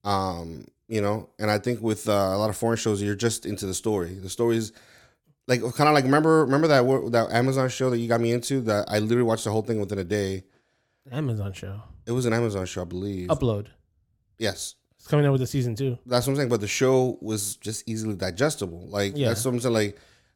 Um. You know, and I think with uh, a lot of foreign shows, you're just into the story. The story is like kind of like remember, remember that that Amazon show that you got me into that I literally watched the whole thing within a day. Amazon show. It was an Amazon show, I believe. Upload. Yes. It's coming out with a season two. That's what I'm saying. But the show was just easily digestible. Like yeah. that's what I'm saying. Like